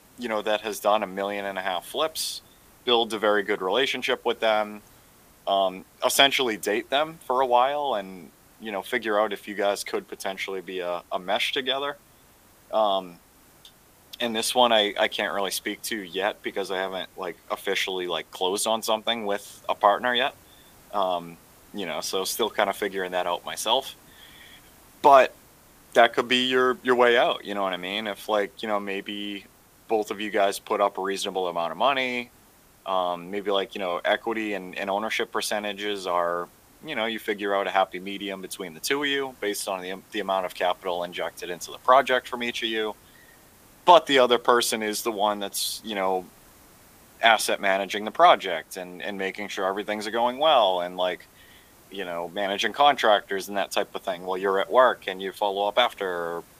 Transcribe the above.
you know that has done a million and a half flips, build a very good relationship with them um essentially date them for a while and you know figure out if you guys could potentially be a, a mesh together um and this one i i can't really speak to yet because i haven't like officially like closed on something with a partner yet um you know so still kind of figuring that out myself but that could be your your way out you know what i mean if like you know maybe both of you guys put up a reasonable amount of money um, maybe like you know, equity and, and ownership percentages are you know you figure out a happy medium between the two of you based on the the amount of capital injected into the project from each of you. But the other person is the one that's you know, asset managing the project and and making sure everything's are going well and like you know managing contractors and that type of thing. While well, you're at work and you follow up after